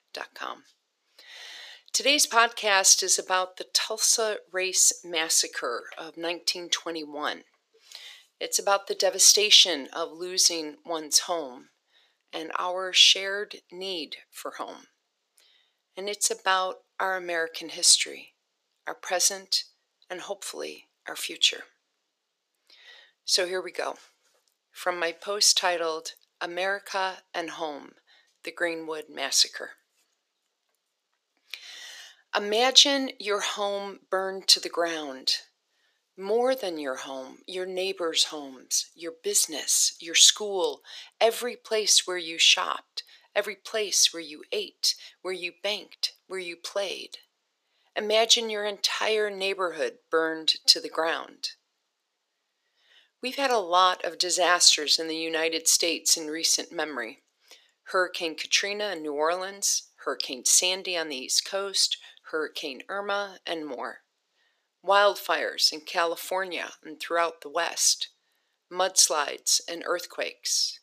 Today's podcast is about the Tulsa Race Massacre of 1921. It's about the devastation of losing one's home and our shared need for home. And it's about our American history, our present, and hopefully our future. So here we go from my post titled America and Home The Greenwood Massacre. Imagine your home burned to the ground. More than your home, your neighbor's homes, your business, your school, every place where you shopped, every place where you ate, where you banked, where you played. Imagine your entire neighborhood burned to the ground. We've had a lot of disasters in the United States in recent memory Hurricane Katrina in New Orleans, Hurricane Sandy on the East Coast, Hurricane Irma, and more. Wildfires in California and throughout the West, mudslides and earthquakes.